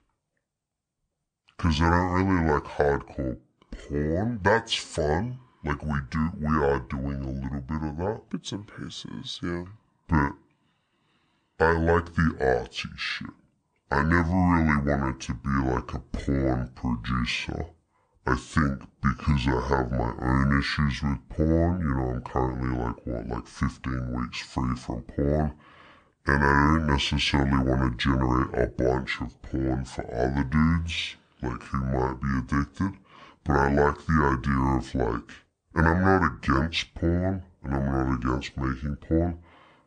I don't really like hardcore porn. That's fun. Like we do, we are doing a little bit of that. Bits and pieces, yeah. But I like the artsy shit. I never really wanted to be like a porn producer. I think because I have my own issues with porn, you know, I'm currently like, what, like 15 weeks free from porn. And I don't necessarily want to generate a bunch of porn for other dudes, like who might be addicted, but I like the idea of like, and I'm not against porn and I'm not against making porn.